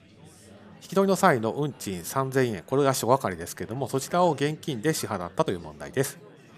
。引き取りの際の運賃3000円、これが所分かりですけれども、そちらを現金で支払ったという問題です